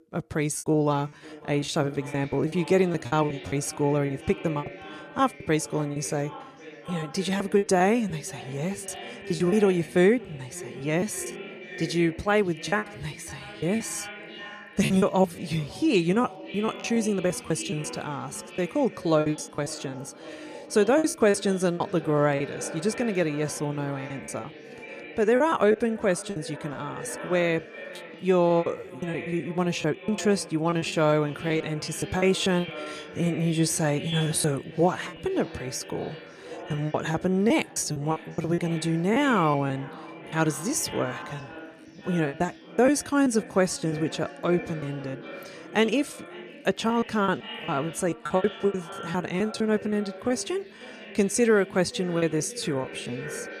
a preschooler age type of example. If you get in the car with your preschooler and you've picked them up after preschool and you say, you know, did you have a good day? And they say yes. Did you eat all your food? And they say yes. Did you play with Jack? And they say yes. Then you're of you here. You're not you're not choosing the best questions to ask. They're called closed questions, so those questions are not the greatest. You're just going to get a yes or no answer. But there are open questions you can ask where you you know you, you want to show interest, you want to show and create anticipation and you just say, you know, so what happened at preschool? And what happened next? And what, what are we going to do now? And how does this work? And you know, that those kinds of questions which are open-ended. And if a child can't, I would say, cope with how to answer an open-ended question, consider a question where there's two options.